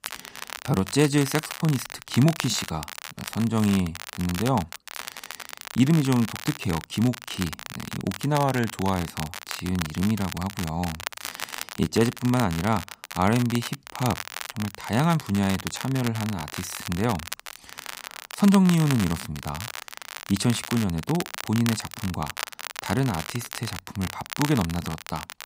바로 재즈 섹스포니스트 김옥희 씨가 선정이 됐는데요. 이름이 좀 독특해요. 김옥희. 오키나와를 좋아해서 지은 이름이라고 하고요. 예, 재즈뿐만 아니라 R&B, 힙합 정말 다양한 분야에도 참여를 하는 아티스트인데요. 선정 이유는 이렇습니다. 2019년에도 본인의 작품과 다른 아티스트의 작품을 바쁘게 넘나들었다.